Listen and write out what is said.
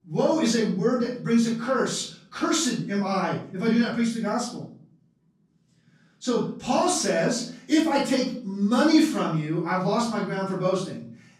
Woe is a word that brings a curse. Cursed am I if I do not preach the gospel. So Paul says, If I take money from you, I've lost my ground for boasting.